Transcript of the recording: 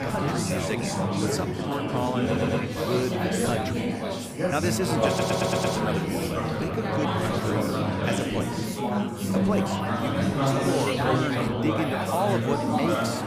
country music, with something we're calling Good Country. Now, this isn't just another newsletter. Think of Good Country as a place. A place where you can explore, learn, and dig into all of what makes